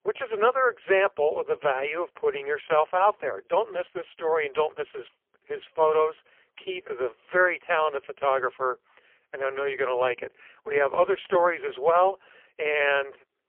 Which is another example of the value of putting yourself out there. Don't miss this story and don't miss his, his photos. Keith is a very talented photographer, and I know you're going to like it. We have other stories as well. And